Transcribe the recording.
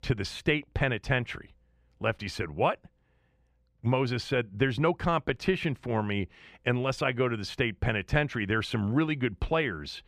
to the state penitentiary. Lefty said, What? Moses said, There's no competition for me unless I go to the state penitentiary. There's some really good players